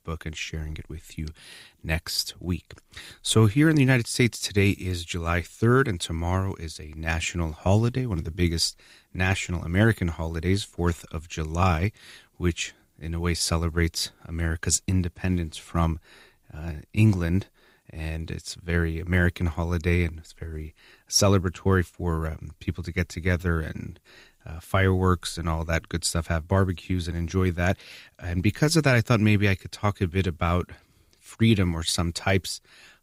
book and sharing it with you next week. So, here in the United States, today is July 3rd, and tomorrow is a national holiday, one of the biggest national American holidays, 4th of July, which in a way celebrates america's independence from uh, england and it's a very american holiday and it's very celebratory for um, people to get together and uh, fireworks and all that good stuff have barbecues and enjoy that and because of that i thought maybe i could talk a bit about freedom or some types